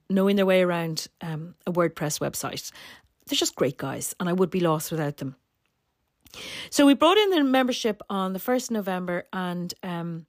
knowing their way around um, a WordPress website. They're just great guys, and I would be lost without them. So we brought in the membership on the 1st of November, and,